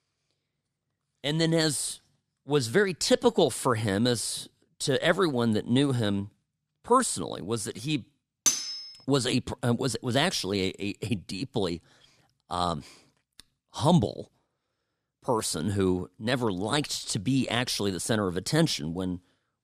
And then, as was very typical for him, as to everyone that knew him personally, was that he was, a, was, was actually a, a, a deeply um, humble. Person who never liked to be actually the center of attention when,